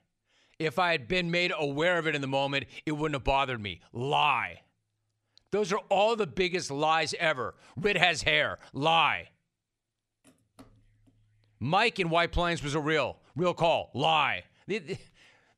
If I had been made aware of it in the moment, it wouldn't have bothered me. Lie. Those are all the biggest lies ever. Rit has hair. Lie. Mike in White Plains was a real, real call. Lie.